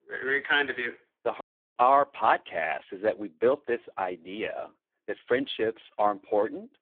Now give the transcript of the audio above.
very, very kind of you. The heart our podcast is that we built this idea that friendships are important